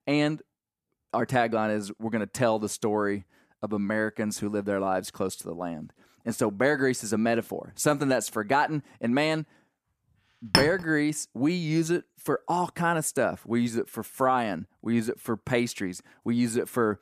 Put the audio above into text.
And our tagline is we're going to tell the story of Americans who live their lives close to the land. And so, bear grease is a metaphor, something that's forgotten, and man, bear grease we use it for all kind of stuff we use it for frying we use it for pastries we use it for